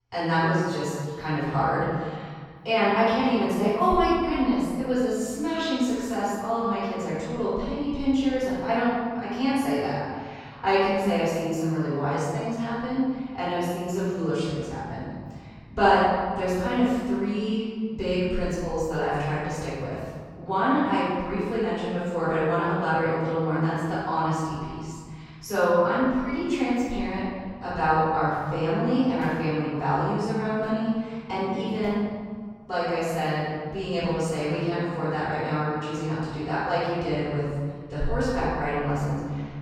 And that was just kind of hard. And I can't even say, oh my goodness, it was a smashing success. All of my kids are total penny pinchers. And I don't, I can't say that. I can say I've seen some really wise things happen and I've seen some foolish things happen. But there's kind of three. Big principles that I've tried to stick with. One I briefly mentioned before, but I want to elaborate a little more, and that's the honesty piece. So I'm pretty transparent about our family and our family values around money. And even, like I said, being able to say we can't afford that right now, or we're choosing not to do that, like you did with the horseback riding lessons.